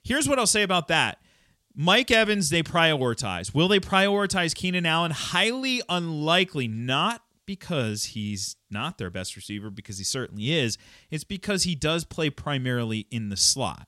Here's what I'll say about that. Mike Evans, they prioritize. Will they prioritize Keenan Allen? Highly unlikely, not because he's not their best receiver, because he certainly is. It's because he does play primarily in the